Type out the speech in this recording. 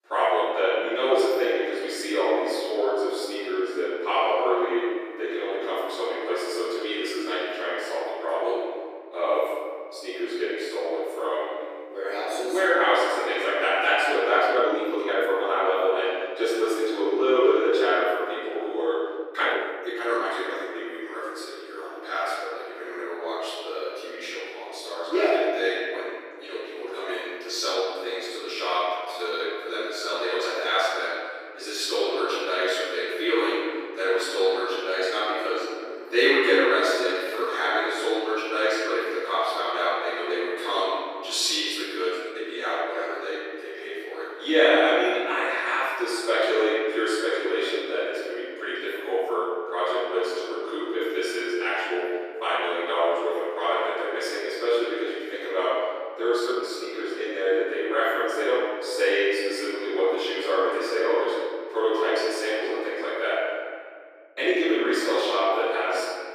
problem that we know is a thing because we see all these hordes of sneakers that pop up early and they can only come from so many places so to me this is nike trying to solve the problem yep. of sneakers getting stolen from warehouses warehouses and things like that that's what that's what i believe looking at it from a high level and just listening to a little bit of the chatter for people who are kind of aware it kind of reminds you of i think maybe we even reference it here on the past but like if anyone ever watched the tv show pawn stars back yeah. in the day when you know people would come in to sell things to the shop to for them to sell and they'd always have to ask them is this stolen merchandise or if they had a feeling that it was stolen merchandise not because mm. they would get arrested for having the stolen merchandise but if the cops found out they know they would come just seize the goods and then they'd be out whatever they they paid for it yeah i mean i have to speculate pure speculation that it's going to be pretty difficult for project blitz to recoup if this is actual 5 million dollars worth of product that they're missing especially because you think about there are certain sneakers in there that they reference they don't say specifically what the shoes are but mm-hmm. they say oh there's prototypes and samples and things like that any given resale shop that has